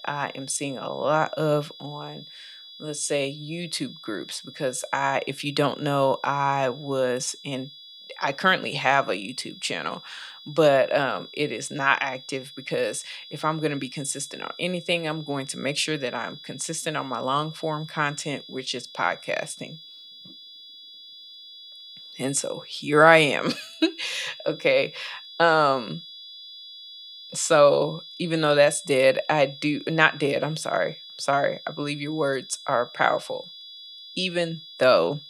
I am seeing a lot of on, let's say, YouTube groups. Because I, if you don't know, I was in. I currently have a YouTube channel, but um, it is not active because if I'm going to be consistent on anything, I'm going to make sure that I'm consistent on my long-form content, which is podcasting. And so here I am, okay? Um, so even though that's dead, I do not dead. I'm sorry. I'm sorry. I believe your words are powerful. even though,